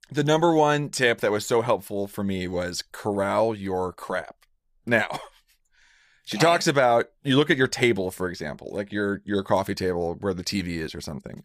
the number one tip that was so helpful for me was corral your crap. Now – she yeah. talks about you look at your table, for example, like your your coffee table where the TV is or something,